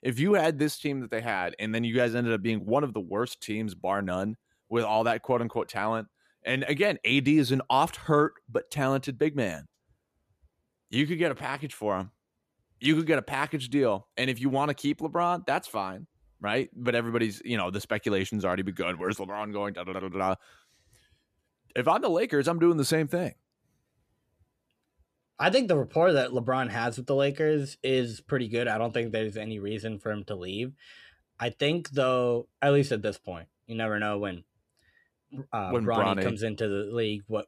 if you had this team that they had, and then you guys ended up being one of the worst teams, bar none with all that quote unquote talent, and again, a d is an oft hurt but talented big man. you could get a package for him, you could get a package deal, and if you want to keep LeBron, that's fine, right? but everybody's you know the speculations already good. where's LeBron going da, da, da, da, da. If I'm the Lakers, I'm doing the same thing. I think the rapport that LeBron has with the Lakers is pretty good. I don't think there's any reason for him to leave. I think, though, at least at this point, you never know when, uh, when Ronnie comes into the league. What,